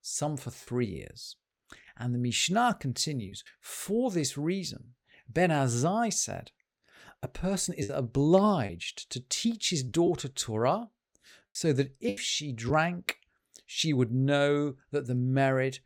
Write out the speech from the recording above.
some for three years. And the Mishnah continues For this reason, Ben Azai said, A person is obliged to teach his daughter Torah so that if she drank, she would know that the merit